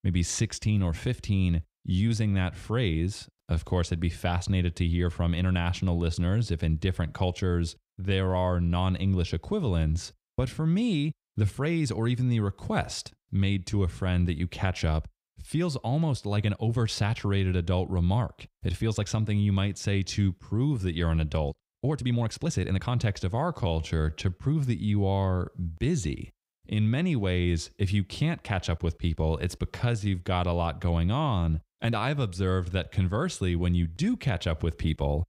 maybe 16 or 15 using that phrase of course i'd be fascinated to hear from international listeners if in different cultures there are non-english equivalents but for me the phrase or even the request made to a friend that you catch up feels almost like an oversaturated adult remark It feels like something you might say to prove that you're an adult, or to be more explicit in the context of our culture, to prove that you are busy. In many ways, if you can't catch up with people, it's because you've got a lot going on. And I've observed that conversely, when you do catch up with people,